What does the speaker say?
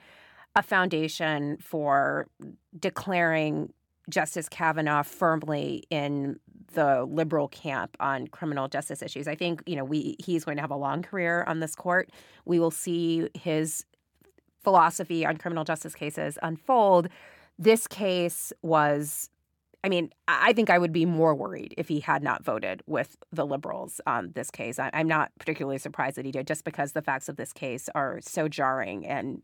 a foundation for declaring Justice Kavanaugh firmly in the liberal camp on criminal justice issues. I think, you know, we he's going to have a long career on this court. We will see his philosophy on criminal justice cases unfold. This case was I mean, I think I would be more worried if he had not voted with the liberals on this case. I'm not particularly surprised that he did just because the facts of this case are so jarring and